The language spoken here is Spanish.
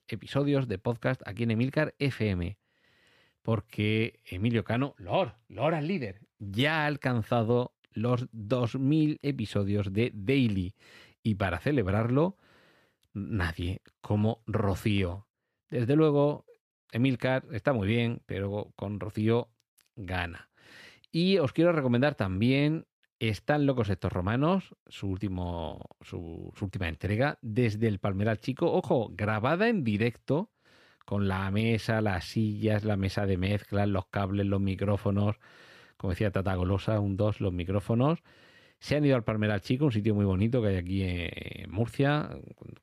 episodios de podcast aquí en Emilcar FM porque Emilio Cano ¡Lor! ¡Lor al líder! Ya ha alcanzado los 2000 episodios de Daily y para celebrarlo nadie como Rocío. Desde luego Emilcar está muy bien, pero con Rocío gana. Y os quiero recomendar también están locos estos romanos, su último, su, su última entrega desde el Palmeral Chico, ojo, grabada en directo con la mesa, las sillas, la mesa de mezcla, los cables, los micrófonos, como decía Tata Golosa un dos los micrófonos. Se han ido al Palmeral Chico, un sitio muy bonito que hay aquí en Murcia,